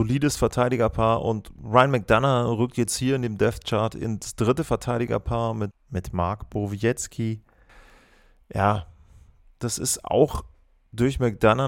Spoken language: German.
Verteidigerpaar. Und Ryan McDonough rückt jetzt hier in dem Death-Chart ins dritte Verteidigerpaar mit, mit Mark Bowiecki. Ja, das ist auch durch